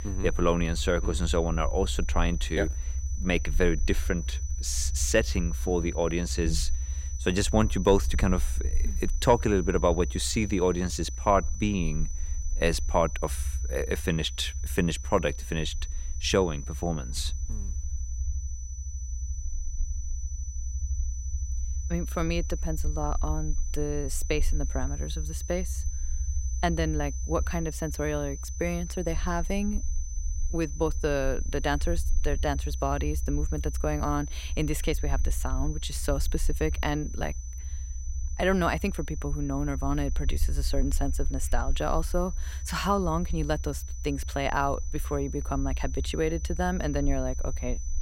the Apollonian Circus mm-hmm. and so on are also trying to. Yep. Make a very different s- setting for the audiences, mm-hmm. so I just want you both to kind of uh, talk a little bit about what you see the audience's part being as part of a, a finished finished product, finished showing performance. Mm-hmm. I mean for me, it depends a lot on the space and the parameters of the space, and then like what kind of sensorial experience are they having? With both the, the dancers, their dancers' bodies, the movement that's going on. In this case, we have the sound, which is so specific. And like, I don't know. I think for people who know Nirvana, it produces a certain sense of nostalgia. Also, so how long can you let those things play out before you become like habituated to them? And then you're like, okay,